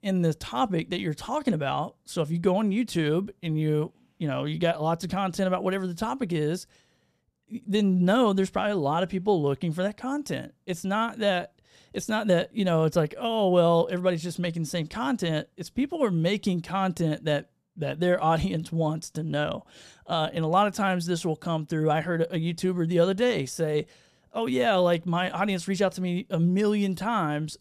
in the topic that you're talking about, so if you go on YouTube and you you know you got lots of content about whatever the topic is, then no, there's probably a lot of people looking for that content. It's not that, it's not that you know. It's like, oh well, everybody's just making the same content. It's people are making content that that their audience wants to know, uh, and a lot of times this will come through. I heard a YouTuber the other day say. Oh yeah, like my audience reached out to me a million times